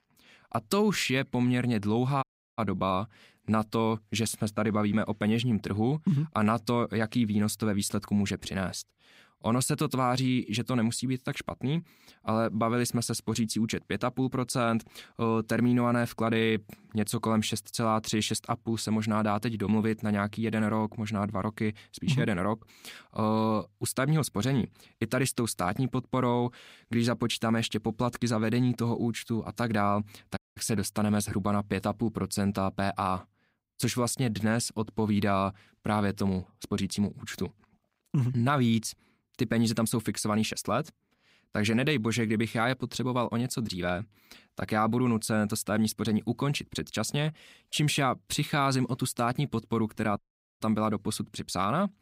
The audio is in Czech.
A to už je poměrně dlouhá doba na to, že jsme tady bavíme o peněžním trhu uh-huh. a na to, jaký výnos to ve výsledku může přinést. Ono se to tváří, že to nemusí být tak špatný, ale bavili jsme se spořící účet 5,5%, termínované vklady něco kolem 6,3, 6,5 se možná dá teď domluvit na nějaký jeden rok, možná dva roky, spíše uh-huh. jeden rok. U spoření i tady s tou státní podporou, když započítáme ještě poplatky za vedení toho účtu a tak dál, tak se Dostaneme zhruba na 5,5% PA, což vlastně dnes odpovídá právě tomu spořícímu účtu. Mm-hmm. Navíc ty peníze tam jsou fixovaný 6 let. Takže nedej bože, kdybych já je potřeboval o něco dříve, tak já budu nucen to stavební spoření ukončit předčasně, čímž já přicházím o tu státní podporu, která tam byla doposud připsána